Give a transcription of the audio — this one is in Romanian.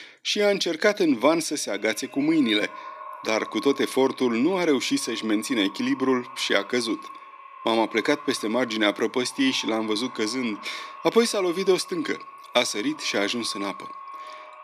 și a încercat în van să se agațe cu mâinile. Dar, cu tot efortul, nu a reușit să-și menține echilibrul și a căzut. M-am aplecat peste marginea prăpăstiei și l-am văzut căzând, apoi s-a lovit de o stâncă, a sărit și a ajuns în apă.